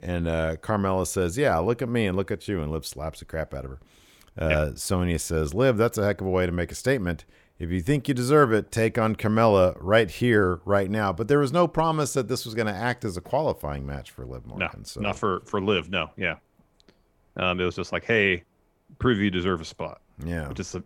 And uh, Carmella says, Yeah, look at me and look at you. And Liv slaps the crap out of her. Uh, yeah. Sonia says, Liv, that's a heck of a way to make a statement. If you think you deserve it, take on Carmella right here, right now. But there was no promise that this was going to act as a qualifying match for Liv Morgan. No, so. Not for, for Liv, no. Yeah. Um, it was just like, hey, prove you deserve a spot. Yeah. Just a,